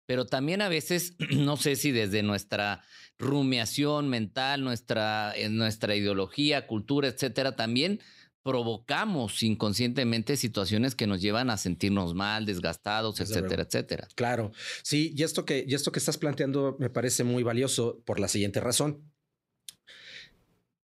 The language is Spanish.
Pero también a veces, no sé si desde nuestra rumiación mental, nuestra, nuestra ideología, cultura, etcétera, también provocamos inconscientemente situaciones que nos llevan a sentirnos mal, desgastados, es etcétera, verdad. etcétera. Claro, sí, y esto que y esto que estás planteando me parece muy valioso por la siguiente razón.